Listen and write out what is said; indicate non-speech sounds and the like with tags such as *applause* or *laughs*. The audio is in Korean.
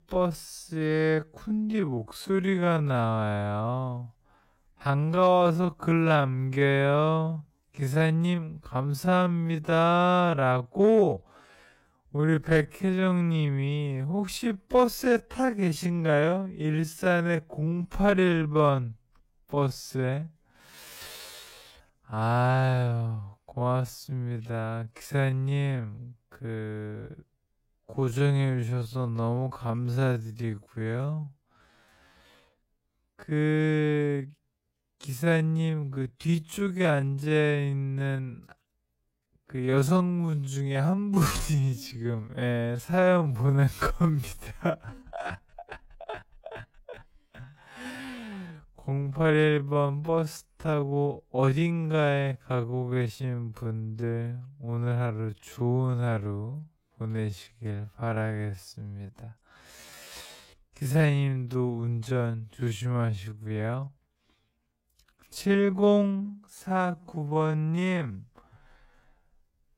버스에 쿤디 목소리가 나와요. 반가워서 글 남겨요. 기사님, 감사합니다. 라고, 우리 백혜정님이 혹시 버스에 타 계신가요? 일산의 081번 버스에. 아유, 고맙습니다. 기사님, 그, 고정해주셔서 너무 감사드리고요. 그, 기사님, 그 뒤쪽에 앉아있는 그 여성분 중에 한 분이 지금 네, 사연 보낼 겁니다. *laughs* 081번 버스 타고 어딘가에 가고 계시는 분들 오늘 하루 좋은 하루 보내시길 바라겠습니다. 기사님도 운전 조심하시고요. 7049번님